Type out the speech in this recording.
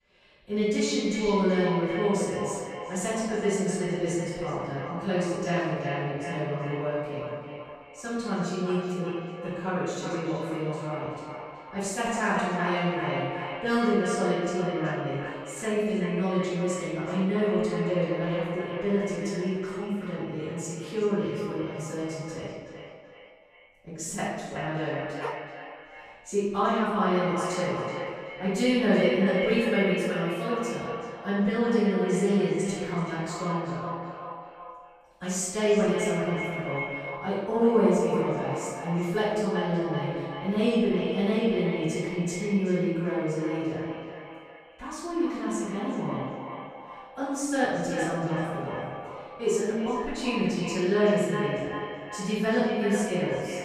In addition to all the learning with horses, I set up a business with a business partner and closed it down again when it was no longer working. Sometimes you need the courage to do what feels right. I've set out on my own again, building a solid team around me, safe in the knowledge and wisdom that I know what I'm doing and I have the ability to lead confidently and securely through uncertainty, except when I don't. See, I have my limits too. I do know that in the brief moments when I falter, I'm building the resilience to come back stronger. I stay when it's uncomfortable. I always give my best and reflect on the learning, enabling me to continually grow as a leader. That's all you can ask of anyone. Uncertainty is uncomfortable. It's an opportunity to learn as a leader, to develop new skills,